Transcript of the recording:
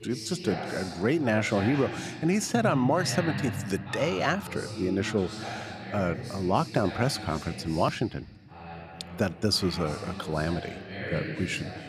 just a, a great national hero. And he said on March 17th, the day after the initial uh, a lockdown press conference in Washington, that this was a, a calamity, that we should